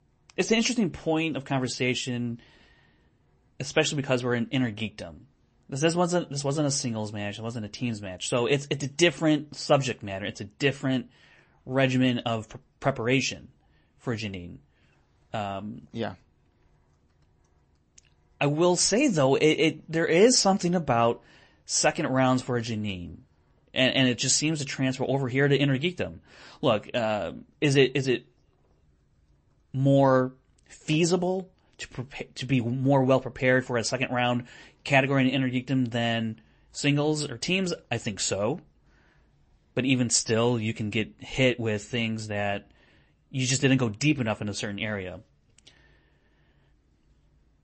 it's an interesting point of conversation especially because we're in inner geekdom this, this wasn't this wasn't a singles match it wasn't a teams match so it's it's a different subject matter it's a different regimen of pr- preparation for Janine. um yeah I will say though, it, it there is something about second rounds for a Janine. And, and it just seems to transfer over here to Intergeekdom. Look, uh, is it is it more feasible to prepare, to be more well prepared for a second round category in Intergeekdom than singles or teams? I think so. But even still, you can get hit with things that you just didn't go deep enough in a certain area.